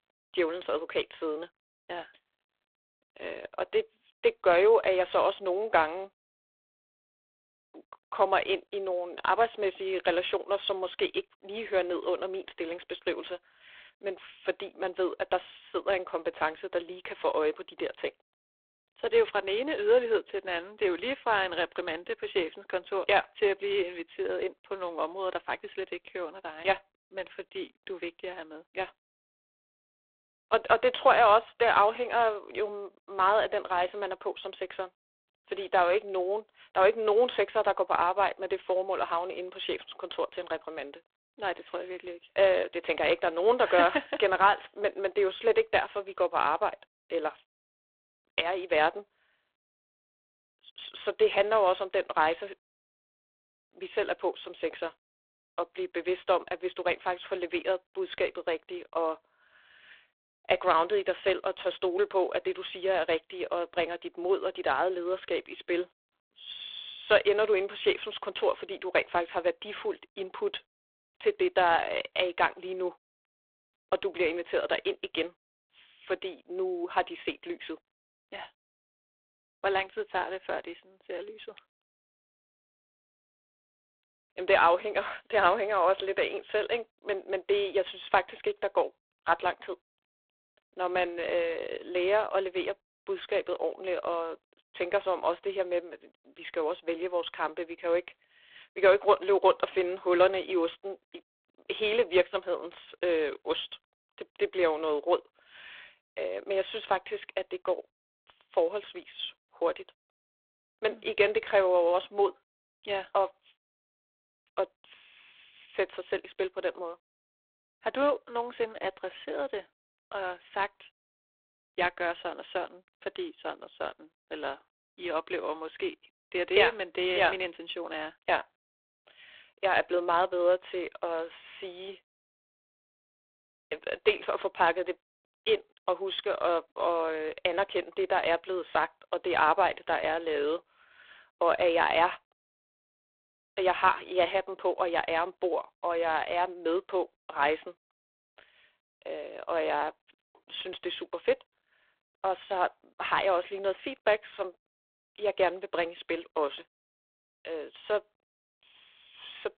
djævelens advokat siddende. Ja. Øh, og det, det gør jo, at jeg så også nogle gange kommer ind i nogle arbejdsmæssige relationer, som måske ikke lige hører ned under min stillingsbeskrivelse, men fordi man ved, at der sidder en kompetence, der lige kan få øje på de der ting. Så det er jo fra den ene yderlighed til den anden. Det er jo lige fra en reprimande på chefens kontor ja. til at blive inviteret ind på nogle områder, der faktisk slet ikke kører under dig. Ja. Men fordi du er vigtig at have med. Ja. Og, og, det tror jeg også, det afhænger jo meget af den rejse, man er på som sexer. Fordi der er jo ikke nogen, der er jo ikke nogen sekser, der går på arbejde med det formål at havne inde på chefens kontor til en reprimande. Nej, det tror jeg virkelig ikke. Æh, det tænker jeg ikke, der er nogen, der gør generelt. Men, men det er jo slet ikke derfor, vi går på arbejde. Eller er i verden. Så det handler jo også om den rejse, vi selv er på som sexer. og blive bevidst om, at hvis du rent faktisk får leveret budskabet rigtigt, og er grounded i dig selv, og tør stole på, at det du siger er rigtigt, og bringer dit mod og dit eget lederskab i spil, så ender du inde på chefens kontor, fordi du rent faktisk har værdifuldt input til det, der er i gang lige nu, og du bliver inviteret der ind igen, fordi nu har de set lyset. Hvor lang tid tager det, før de sådan ser lyset? Jamen, det afhænger, det afhænger også lidt af en selv, ikke? Men, men, det, jeg synes faktisk ikke, der går ret lang tid. Når man øh, lærer at levere budskabet ordentligt, og tænker som om også det her med, at vi skal jo også vælge vores kampe, vi kan jo ikke, vi kan jo ikke rundt, løbe rundt og finde hullerne i osten, i hele virksomhedens øh, ost. Det, det, bliver jo noget råd. Øh, men jeg synes faktisk, at det går forholdsvis hurtigt. Men igen, det kræver jo også mod. Ja. At, at sætte sig selv i spil på den måde. Har du nogensinde adresseret det og sagt, jeg gør sådan og sådan, fordi sådan og sådan, eller I oplever måske det er det, ja. men det er ja. min intention er. Ja. Jeg er blevet meget bedre til at sige, ja, dels at få pakket det ind at huske og huske at anerkende det, der er blevet sagt, og det arbejde, der er lavet. Og at jeg er. at jeg har den jeg har på, og jeg er ombord, og jeg er med på rejsen. Øh, og jeg synes, det er super fedt. Og så har jeg også lige noget feedback, som jeg gerne vil bringe i spil også. Øh, så, så,